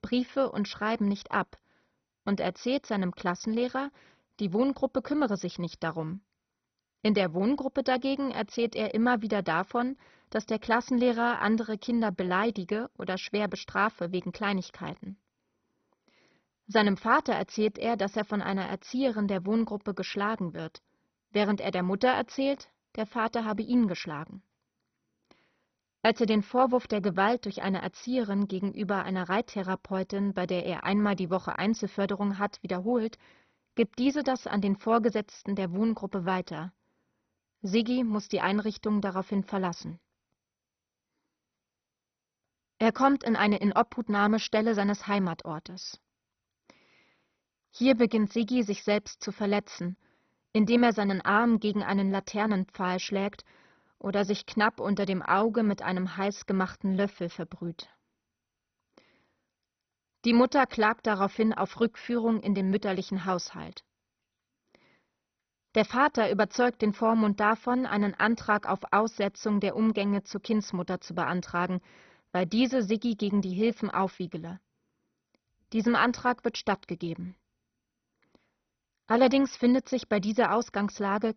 Briefe und Schreiben nicht ab und erzählt seinem Klassenlehrer, die Wohngruppe kümmere sich nicht darum. In der Wohngruppe dagegen erzählt er immer wieder davon, dass der Klassenlehrer andere Kinder beleidige oder schwer bestrafe wegen Kleinigkeiten. Seinem Vater erzählt er, dass er von einer Erzieherin der Wohngruppe geschlagen wird, während er der Mutter erzählt, der Vater habe ihn geschlagen. Als er den Vorwurf der Gewalt durch eine Erzieherin gegenüber einer Reittherapeutin, bei der er einmal die Woche Einzelförderung hat, wiederholt, gibt diese das an den Vorgesetzten der Wohngruppe weiter. Sigi muss die Einrichtung daraufhin verlassen. Er kommt in eine in Stelle seines Heimatortes hier beginnt siggi sich selbst zu verletzen, indem er seinen arm gegen einen laternenpfahl schlägt oder sich knapp unter dem auge mit einem heißgemachten löffel verbrüht. die mutter klagt daraufhin auf rückführung in den mütterlichen haushalt. der vater überzeugt den vormund davon, einen antrag auf aussetzung der umgänge zur kindsmutter zu beantragen, weil diese siggi gegen die hilfen aufwiegele. diesem antrag wird stattgegeben. Allerdings findet sich bei dieser Ausgangslage